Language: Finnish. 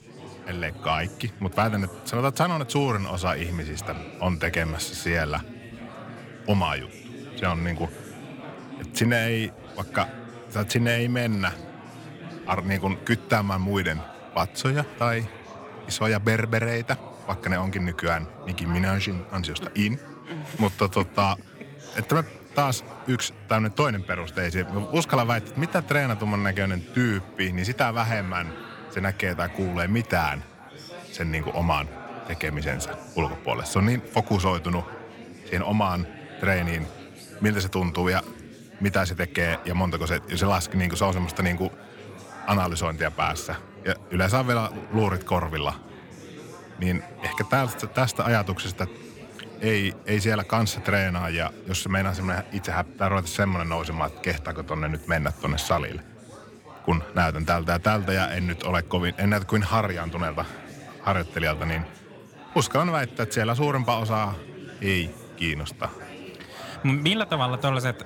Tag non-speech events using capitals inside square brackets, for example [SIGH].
ellei kaikki, mutta väitän, että sanotaan, että, sanon, että suurin osa ihmisistä on tekemässä siellä omaa juttu. Se on niin kuin, että sinne ei vaikka, että ei mennä ar- niin kun kyttäämään muiden vatsoja tai isoja berbereitä, vaikka ne onkin nykyään Nicki Minajin ansiosta mm-hmm. in. [LAUGHS] Mutta tota, että mä taas yksi tämmöinen toinen perusteisiin. Mä uskallan väittää, että mitä treenatumman näköinen tyyppi, niin sitä vähemmän se näkee tai kuulee mitään sen niin kuin oman tekemisensä ulkopuolelle. Se on niin fokusoitunut siihen omaan treeniin, miltä se tuntuu ja mitä se tekee ja montako se, se laskee. Niin se on semmoista niin kuin analysointia päässä. Ja yleensä on vielä luurit korvilla. Niin ehkä tästä, tästä ajatuksesta, että ei, ei, siellä kanssa treenaa, ja jos se meinaa me itse semmoinen nousemaan, että kehtaako tonne nyt mennä tuonne salille, kun näytän tältä ja tältä, ja en nyt ole kovin, en näytä kuin harjaantuneelta harjoittelijalta, niin uskallan väittää, että siellä suurempaa osaa ei kiinnosta. Millä tavalla tuollaiset